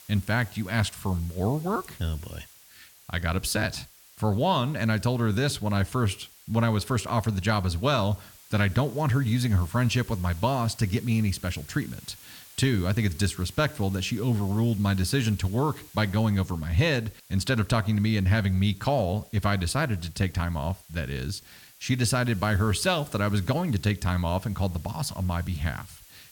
In fact, you asked for more work? Oh boy. I got upset. For one, and I told her this when I, first, when I was first offered the job as well, that I don't want her using her friendship with my boss to get me any special treatment. Two, I think it's disrespectful that she overruled my decision to work by going over my head instead of talking to me and having me call if I decided to take time off. That is, she decided by herself that I was going to take time off and called the boss on my behalf.